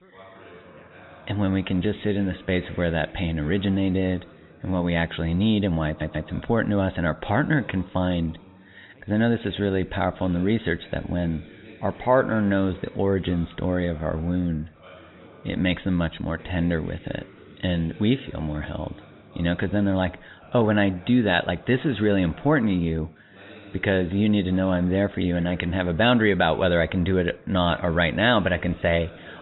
And when we can just sit in the space of where that pain originated and what we actually need and why it's important to us, and our partner can find. Cause I know this is really powerful in the research that when our partner knows the origin story of our wound, it makes them much more tender with it and we feel more held, you know, because then they're like, Oh, when I do that, like this is really important to you because you need to know I'm there for you and I can have a boundary about whether I can do it or not or right now, but I can say,